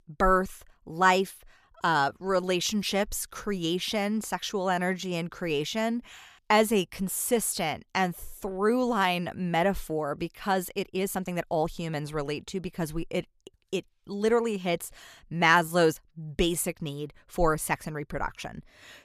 birth life uh, relationships creation sexual energy and creation as a consistent and through line metaphor because it is something that all humans relate to because we it it literally hits Maslow's basic need for sex and reproduction.